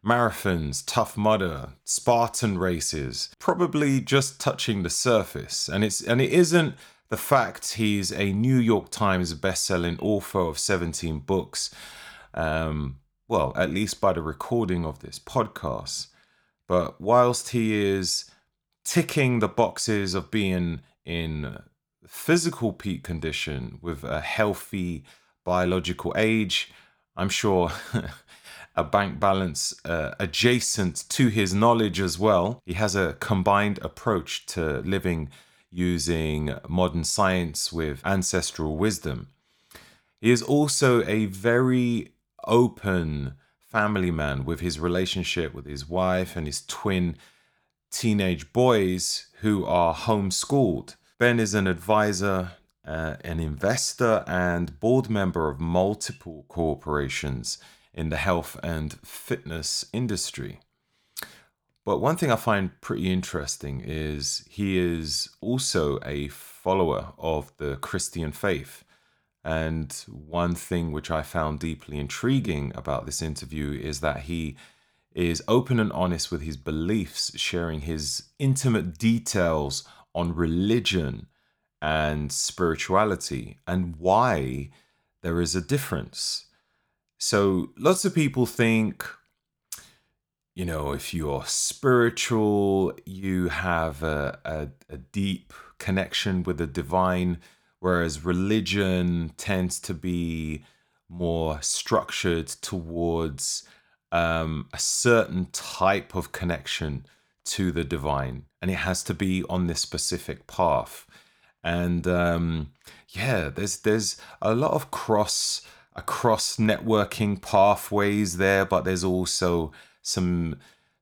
marathons, tough mudder, Spartan races. Probably just touching the surface, and it's and it isn't the fact he's a new york times best-selling author of 17 books um, well at least by the recording of this podcast but whilst he is ticking the boxes of being in physical peak condition with a healthy biological age i'm sure a bank balance uh, adjacent to his knowledge as well he has a combined approach to living Using modern science with ancestral wisdom. He is also a very open family man with his relationship with his wife and his twin teenage boys who are homeschooled. Ben is an advisor, uh, an investor, and board member of multiple corporations in the health and fitness industry. But one thing I find pretty interesting is he is also a follower of the Christian faith. And one thing which I found deeply intriguing about this interview is that he is open and honest with his beliefs, sharing his intimate details on religion and spirituality and why there is a difference. So lots of people think you know, if you're spiritual, you have a, a a deep connection with the divine, whereas religion tends to be more structured towards um, a certain type of connection to the divine, and it has to be on this specific path. And um, yeah, there's there's a lot of cross across networking pathways there, but there's also some